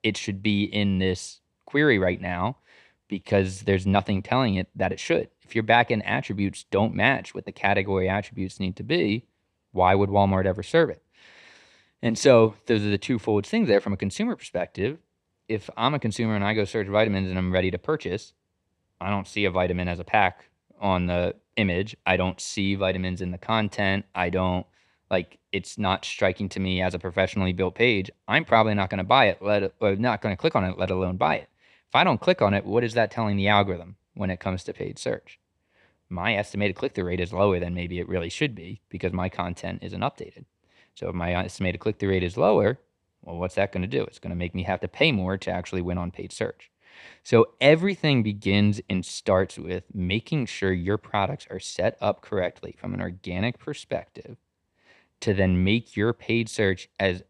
it should be in this query right now? Because there's nothing telling it that it should. If your back end attributes don't match what the category attributes need to be, why would Walmart ever serve it? And so those are the two-fold things there from a consumer perspective. If I'm a consumer and I go search vitamins and I'm ready to purchase, I don't see a vitamin as a pack on the image. I don't see vitamins in the content. I don't. Like it's not striking to me as a professionally built page. I'm probably not going to buy it, let it or not going to click on it, let alone buy it. If I don't click on it, what is that telling the algorithm when it comes to paid search? My estimated click through rate is lower than maybe it really should be because my content isn't updated. So if my estimated click through rate is lower, well, what's that going to do? It's going to make me have to pay more to actually win on paid search. So everything begins and starts with making sure your products are set up correctly from an organic perspective to then make your paid search as